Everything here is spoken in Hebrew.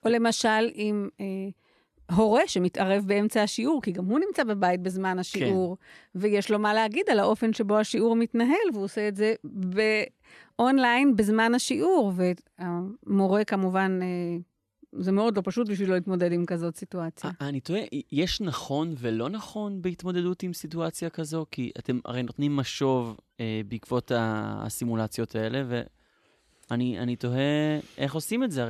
או למשל, אם... עם... הורה שמתערב באמצע השיעור, כי גם הוא נמצא בבית בזמן השיעור, כן. ויש לו מה להגיד על האופן שבו השיעור מתנהל, והוא עושה את זה באונליין בזמן השיעור. והמורה כמובן, זה מאוד לא פשוט בשביל לא להתמודד עם כזאת סיטואציה. 아, אני טועה, יש נכון ולא נכון בהתמודדות עם סיטואציה כזו? כי אתם הרי נותנים משוב אה, בעקבות הסימולציות האלה, ואני תוהה איך עושים את זה,